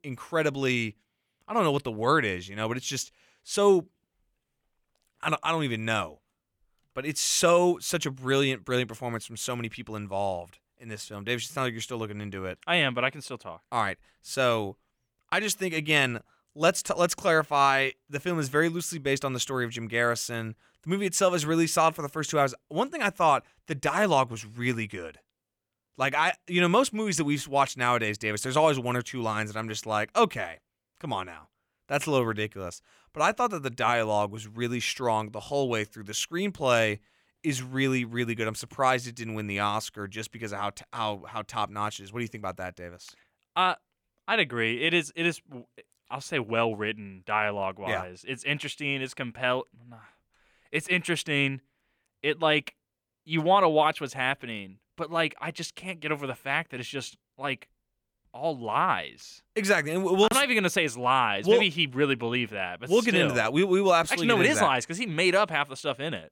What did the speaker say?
incredibly I don't know what the word is, you know, but it's just so I don't I don't even know. But it's so such a brilliant, brilliant performance from so many people involved in this film. David it's not like you're still looking into it. I am, but I can still talk. Alright. So I just think again. Let's t- let's clarify the film is very loosely based on the story of Jim Garrison. The movie itself is really solid for the first 2 hours. One thing I thought the dialogue was really good. Like I you know most movies that we've watched nowadays, Davis, there's always one or two lines that I'm just like, "Okay, come on now. That's a little ridiculous." But I thought that the dialogue was really strong the whole way through. The screenplay is really really good. I'm surprised it didn't win the Oscar just because of how, t- how how top-notch it is. What do you think about that, Davis? Uh I'd agree. It is it is it- I'll say, well written dialogue wise. Yeah. It's interesting. It's compelling. It's interesting. It like, you want to watch what's happening, but like, I just can't get over the fact that it's just like all lies. Exactly. And we'll I'm sh- not even going to say it's lies. We'll Maybe he really believed that. But we'll still. get into that. We, we will absolutely. Actually, get no, into it is that. lies because he made up half the stuff in